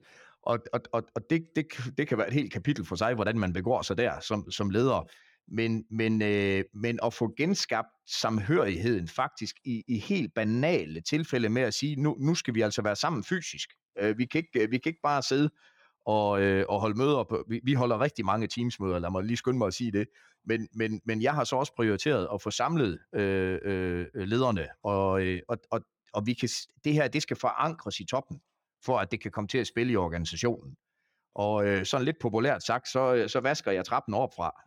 Og, og, og det, det, det kan være et helt kapitel for sig, hvordan man begår sig der som, som leder. Men, men, øh, men at få genskabt samhørigheden faktisk i, i helt banale tilfælde med at sige, nu, nu skal vi altså være sammen fysisk. Øh, vi, kan ikke, vi kan ikke bare sidde og, øh, og holde møder på, vi, vi holder rigtig mange teamsmøder, lad mig lige skynde mig at sige det. Men, men, men jeg har så også prioriteret at få samlet øh, øh, lederne. Og, øh, og, og, og vi kan, det her det skal forankres i toppen for at det kan komme til at spille i organisationen. Og øh, sådan lidt populært sagt, så, så vasker jeg trappen opfra.